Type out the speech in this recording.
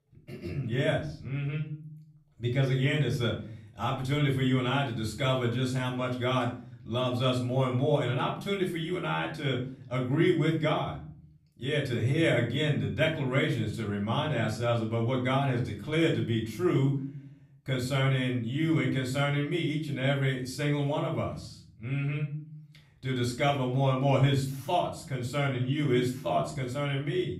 yes, mm-hmm. because again, it's an opportunity for you and I to discover just how much God loves us more and more and an opportunity for you and i to agree with god yeah to hear again the declarations to remind ourselves about what god has declared to be true concerning you and concerning me each and every single one of us mm-hmm to discover more and more his thoughts concerning you his thoughts concerning me